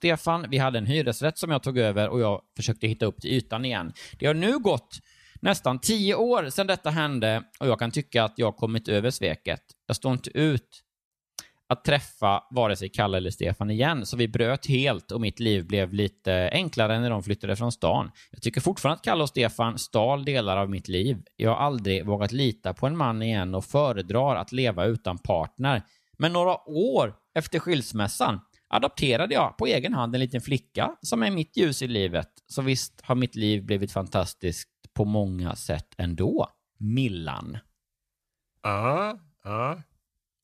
Vi hade en hyresrätt som jag tog över och jag försökte hitta upp till ytan igen. Det har nu gått nästan tio år sedan detta hände och jag kan tycka att jag kommit över sveket. Jag står inte ut att träffa vare sig Kalle eller Stefan igen, så vi bröt helt och mitt liv blev lite enklare när de flyttade från stan. Jag tycker fortfarande att Kalle och Stefan stal delar av mitt liv. Jag har aldrig vågat lita på en man igen och föredrar att leva utan partner. Men några år efter skilsmässan adopterade jag på egen hand en liten flicka som är mitt ljus i livet. Så visst har mitt liv blivit fantastiskt på många sätt ändå. Millan. Uh-huh. Uh-huh.